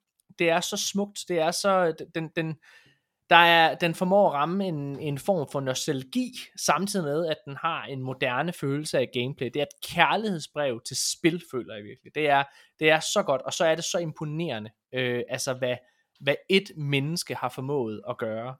det er så smukt, det er så den den der er, den formår at ramme en, en, form for nostalgi, samtidig med, at den har en moderne følelse af gameplay. Det er et kærlighedsbrev til spil, føler jeg virkelig. Det er, det er så godt, og så er det så imponerende, øh, altså hvad, hvad et menneske har formået at gøre.